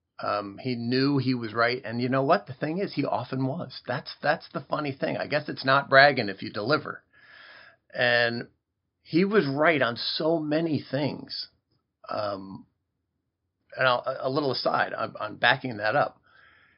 um he knew he was right and you know what the thing is he often was that's that's the funny thing i guess it's not bragging if you deliver and he was right on so many things um and I'll, a little aside I'm, I'm backing that up